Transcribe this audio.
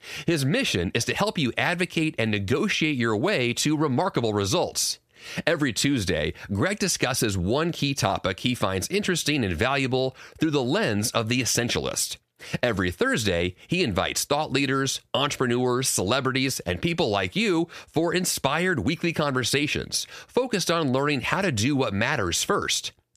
His mission is to help you advocate and negotiate your way to remarkable results every tuesday greg discusses one key topic he finds interesting and valuable through the lens of the essentialist every thursday he invites thought leaders entrepreneurs celebrities and people like you for inspired weekly conversations focused on learning how to do what matters first